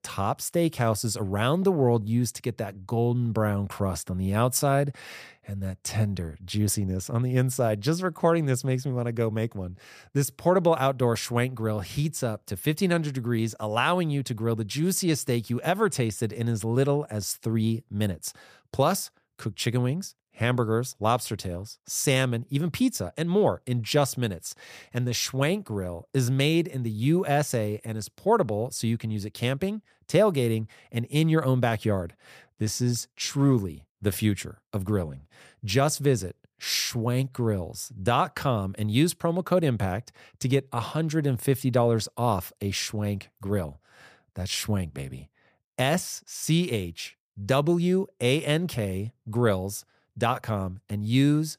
top steakhouses around the world use to get that golden brown crust on the outside and that tender juiciness on the inside. Just recording this makes me want to go make one. This portable outdoor Schwank Grill heats up to 1500 degrees, allowing you to grill the juiciest steak you ever tasted in as little as three minutes. Plus, cooked chicken wings. Hamburgers, lobster tails, salmon, even pizza, and more in just minutes. And the Schwank Grill is made in the USA and is portable so you can use it camping, tailgating, and in your own backyard. This is truly the future of grilling. Just visit schwankgrills.com and use promo code IMPACT to get $150 off a Schwank Grill. That's Schwank, baby. S C H W A N K Grills. .com and use